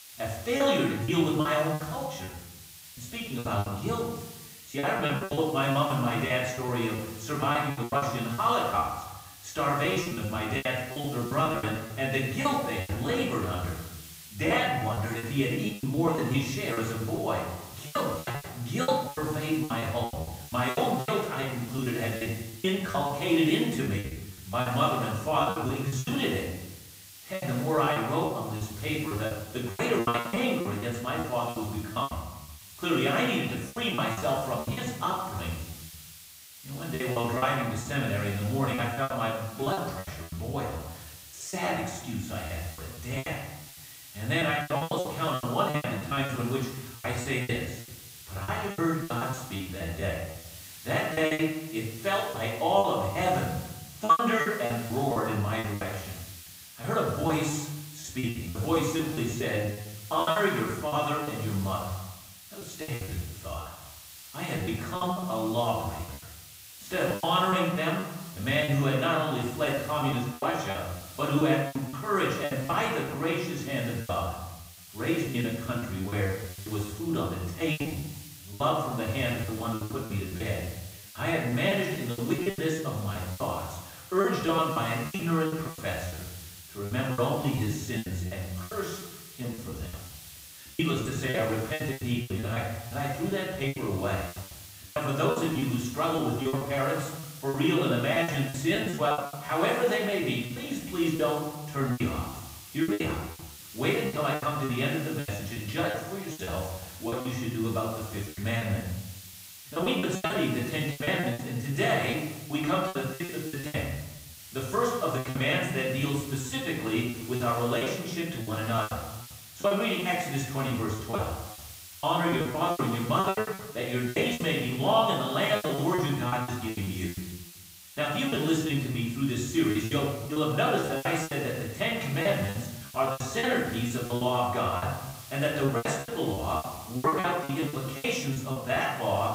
a failure to deal with my own culture. And speaking about guilt, see, I remember both my mom and my dad's story of surviving the Russian Holocaust, starvation of my dad's older brother, and, and the guilt they had labored under. Dad wondered if he had eaten more than his share as a boy. Guilt, yeah, Guilt pervade my home. My own guilt, I concluded, had been inculcated into me, by mother and father who exuded it. And the more I wrote on this paper, the, the greater my anger against my father was becoming. Clearly, I needed to free myself from his upbringing. You know one day while driving to seminary in the morning, I felt my blood pressure boil. A sad excuse I had for a dad. And then I could almost count on one hand the times in which I say this. But I heard God speak that day. That day, it felt like all of heaven thundered and roared in my direction. I heard a voice speaking. The voice simply said, Honor your father and your mother. I was staggered at the thought. I had become a lawbreaker. Instead of honoring them, a man who had not only fled communist Russia, but who had through courage and by the gracious hand of God raised me in a country where there was food on the table and love from the hand of the one who put me to bed, I had managed in the wickedness of my thoughts, urged on by an ignorant professor, to remember only his sins and curse him for them. Needless to say, I repented deeply and I, and I threw that paper away. Now, for those of you who struggle with your parents, for real and imagined sins, well, however they may be, please, please don't turn me off. Hear me out. Wait until I come to the end of the message and judge for yourself what you should do about the fifth commandment. Now, we've been studying the Ten Commandments, and today we come to the fifth of the Ten, the first of the commands that deal specifically with our relationship to one another. So I'm reading Exodus 20, verse 12. Honor your father and your mother, that your days may be long in the land the Lord your God is giving you. Now, if you've been listening to me through this series, you'll, you'll have noticed that I said that the Ten Commandments are the centerpiece of the law of God, and that the rest of the law work out the implications of that law